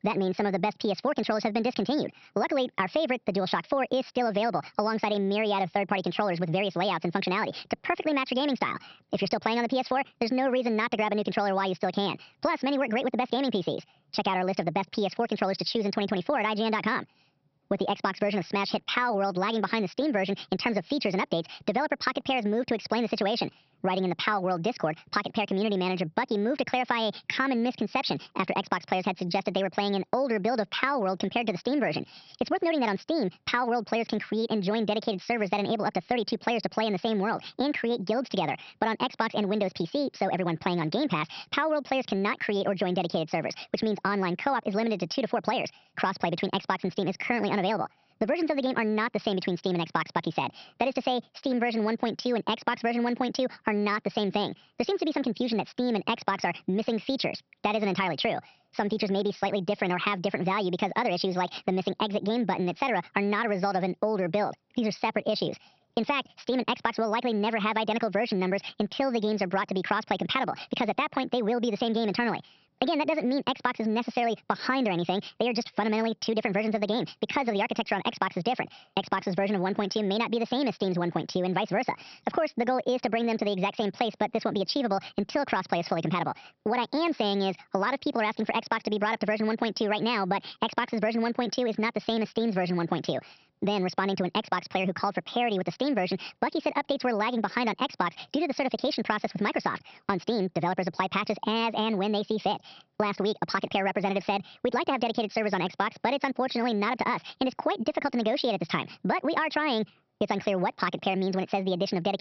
That means some of the best PS4 controllers have been discontinued. Luckily, our favorite, the DualShock 4, is still available alongside a myriad of third party controllers with various layouts and functionality to perfectly match your gaming style. If you're still playing on the PS4, there's no reason not to grab a new controller while you still can. Plus, many work great with the best gaming PCs. Check out our list of the best PS4 controllers to choose in 2024 at IGN.com. With the Xbox version of Smash hit PAL World lagging behind the Steam version in terms of features and updates, developer Pocket Pairs moved to explain the situation. Writing in the PAL World Discord, Pocket Pair community manager Bucky moved to clarify a common misconception after Xbox players had suggested they were playing an older build of PAL World compared to the Steam version. It's worth noting that on Steam, PAL World players can create and join dedicated servers that enable up to 32 players to play in the same world and create guilds together. But on Xbox and Windows PC, so everyone playing on Game Pass, PAL World players cannot create or join dedicated servers, which means online co-op is limited to two to four players. Crossplay between Xbox and Steam is currently unavailable. The versions of the game are not the same between Steam and Xbox, Bucky said. That is to say, Steam version 1.2 and Xbox version 1.2 are not the same thing. There seems to be some confusion that Steam and Xbox are missing features. That isn't entirely true. Some features may be slightly different or have different value because other issues, like the missing exit game button, etc., are not a result of an older build. These are separate issues. In fact, Steam and Xbox will likely never have identical version numbers until the games are brought to be crossplay compatible because at that point they will be the same game internally. Again, that doesn't mean Xbox is necessarily behind or anything. They are just fundamentally two different versions of the game because of the architecture on Xbox is different. Xbox's version of 1.2 may not be the same as Steam's 1.2 and vice versa of course the goal is to bring them to the exact same place but this won't be achievable until crossplay is fully compatible what i am saying is a lot of people are asking for xbox to be brought up to version 1.2 right now but xbox's version 1.2 is not the same as steam's version 1.2 then responding to an xbox player who called for parity with the steam version bucky said updates were lagging behind on xbox due to the certification process with microsoft on Steam, developers apply patches as and when they see fit. Last week, a Pocket Pair representative said We'd like to have dedicated servers on Xbox, but it's unfortunately not up to us, and it's quite difficult to negotiate at this time, but we are trying. It's unclear what Pocket Pair means when it says the addition of